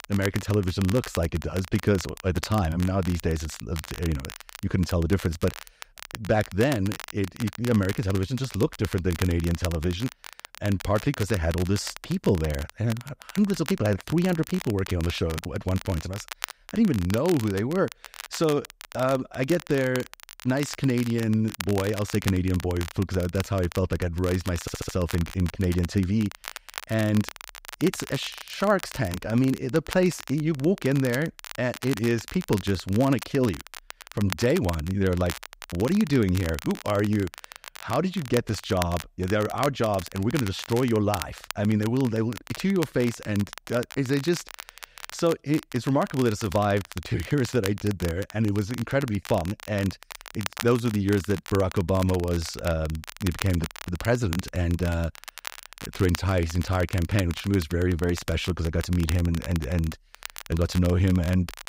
American television looks like it does. Because at the time, I mean, now these days, it's you know, you couldn't tell the difference. But back then, it, it American television just looked different than Canadian television. And partly because they had all these people there and hundreds of people. I had 300 people working on the show at, at one point. And I, was, I didn't even know who they were. So um, I get there. Nice Canadian boy. I'll say Canadian boy because that's how I felt like I'd raised myself in, in Canadian TV, and it's a shark's tank. I mean, the place you walk in there, and it is people just want to kill you from day one. They're like, "What are you doing here? Who are you? How did you get this job? They're our jobs, and we're going to destroy your life. I mean, they will they will to your face, and uh, is they just so? It, it's remarkable that I survived the two years that I did there, and it was incredibly fun and. It, those were the years that barack obama was um, he became the the president and uh, through entire his entire campaign, which was very very special because I got to meet him and and and I got to know him and